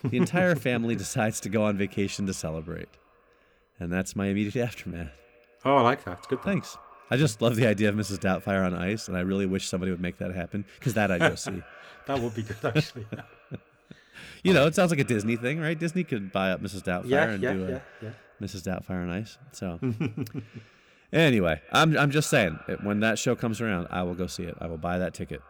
the entire family decides to go on vacation to celebrate. And that's my immediate aftermath. Oh, I like that. It's good though. Thanks. I just love the idea of Mrs. Doubtfire on Ice, and I really wish somebody would make that happen. Because that I'd go see. that would be good, actually. you know, it sounds like a Disney thing, right? Disney could buy up Mrs. Doubtfire yeah, and yeah, do yeah, a yeah. Mrs. Doubtfire on Ice. So anyway I'm, I'm just saying when that show comes around i will go see it i will buy that ticket